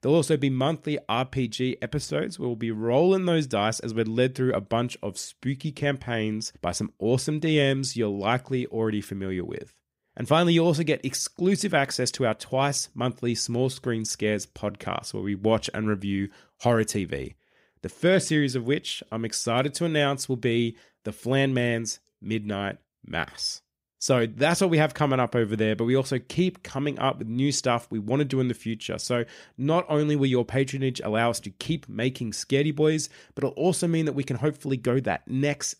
There'll also be monthly RPG episodes where we'll be rolling those dice as we're led through a bunch of spooky campaigns by some awesome DMs you're likely already familiar with. And finally, you'll also get exclusive access to our twice monthly small screen scares podcast where we watch and review horror TV. The first series of which I'm excited to announce will be The Flan Man's Midnight Mass so that's what we have coming up over there but we also keep coming up with new stuff we want to do in the future so not only will your patronage allow us to keep making scary boys but it'll also mean that we can hopefully go that next